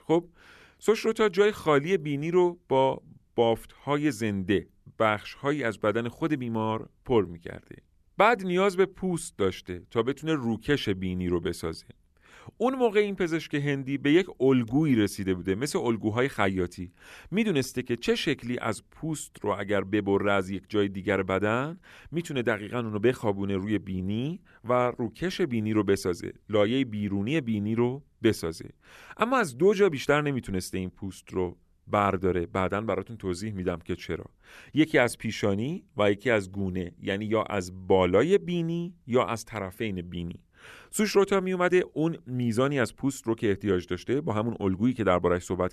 خب سوشروتا جای خالی بینی رو با بافت‌های زنده بخش از بدن خود بیمار پر میکرده بعد نیاز به پوست داشته تا بتونه روکش بینی رو بسازه اون موقع این پزشک هندی به یک الگویی رسیده بوده مثل الگوهای خیاطی میدونسته که چه شکلی از پوست رو اگر ببره از یک جای دیگر بدن میتونه دقیقا اونو بخوابونه روی بینی و روکش بینی رو بسازه لایه بیرونی بینی رو بسازه اما از دو جا بیشتر نمیتونسته این پوست رو برداره بعدا براتون توضیح میدم که چرا یکی از پیشانی و یکی از گونه یعنی یا از بالای بینی یا از طرفین بینی سوش روتا می اومده اون میزانی از پوست رو که احتیاج داشته با همون الگویی که دربارهش صحبت